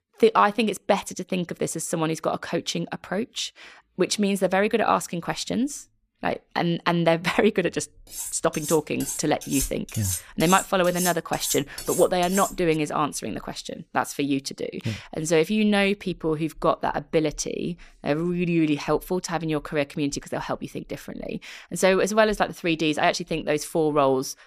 The, I think it's better to think of this as someone who's got a coaching approach, which means they're very good at asking questions, right? and and they're very good at just stopping talking to let you think yeah. and they might follow with another question but what they are not doing is answering the question that's for you to do yeah. and so if you know people who've got that ability they're really really helpful to have in your career community because they'll help you think differently and so as well as like the three d's i actually think those four roles